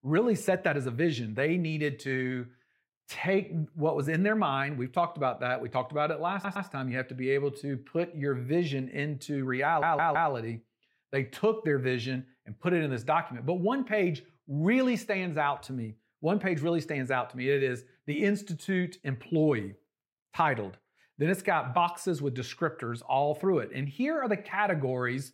really set that as a vision. They needed to take what was in their mind. We've talked about that. We talked about it last time. You have to be able to put your vision into reality. They took their vision and put it in this document. But one page really stands out to me. One page really stands out to me. It is the Institute Employee, titled. Then it's got boxes with descriptors all through it. And here are the categories